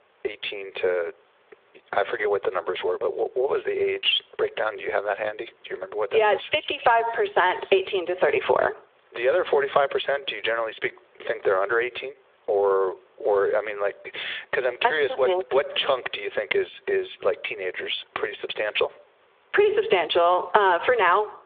to? I forget what the numbers were, but what what was the age breakdown? Do you have that handy? Do you remember what that was? Yeah, it's fifty-five percent eighteen to thirty-four. The other forty-five percent, do you generally speak? Think they're under eighteen, or or I mean, like, because I'm curious, what what chunk do you think is is like teenagers? Pretty substantial. Pretty substantial uh, for